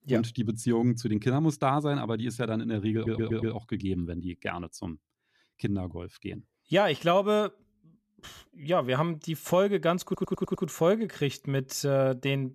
Ja. Und die Beziehung zu den Kindern muss da sein, aber die ist ja dann in der Regel auch gegeben, wenn die gerne zum Kindergolf gehen. Ja, ich glaube, ja, wir haben die Folge ganz gut vollgekriegt mit äh, den